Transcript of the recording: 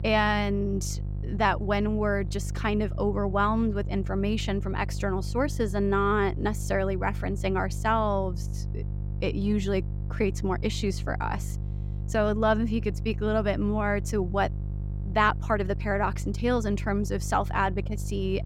and that when we're just kind of overwhelmed with information from external sources and not necessarily referencing ourselves it usually creates more issues for us so i'd love if you could speak a little bit more to what that part of the paradox entails in terms of self advocacy